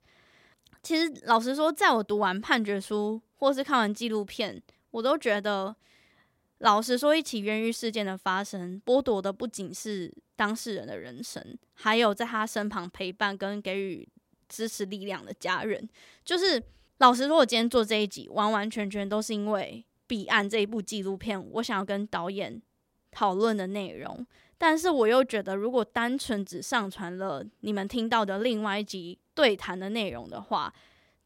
其实，老实说，在我读完判决书或是看完纪录片，我都觉得，老实说，一起冤狱事件的发生，剥夺的不仅是当事人的人生，还有在他身旁陪伴跟给予支持力量的家人。就是，老实说，我今天做这一集，完完全全都是因为《彼岸》这一部纪录片，我想要跟导演讨论的内容。但是我又觉得，如果单纯只上传了你们听到的另外一集对谈的内容的话